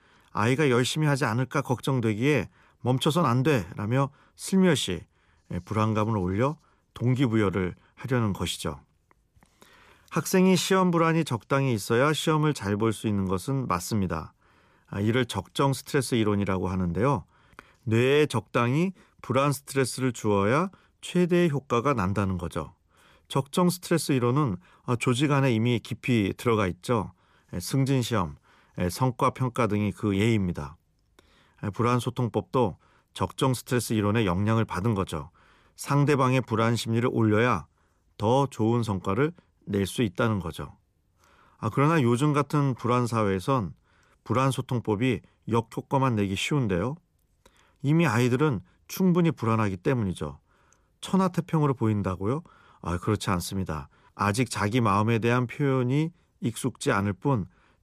아이가 열심히 하지 않을까 걱정되기에 멈춰선 안 돼라며 슬며시 불안감을 올려 동기부여를 하려는 것이죠 학생이 시험 불안이 적당히 있어야 시험을 잘볼수 있는 것은 맞습니다 이를 적정 스트레스 이론이라고 하는데요 뇌에 적당히 불안 스트레스를 주어야 최대의 효과가 난다는 거죠. 적정 스트레스 이론은 조직 안에 이미 깊이 들어가 있죠 승진 시험 성과 평가 등이 그 예입니다 불안소통법도 적정 스트레스 이론의 영향을 받은 거죠 상대방의 불안 심리를 올려야 더 좋은 성과를 낼수 있다는 거죠 그러나 요즘 같은 불안 사회에선 불안소통법이 역효과만 내기 쉬운데요 이미 아이들은 충분히 불안하기 때문이죠 천하태평으로 보인다고요. 아 그렇지 않습니다. 아직 자기 마음에 대한 표현이 익숙지 않을 뿐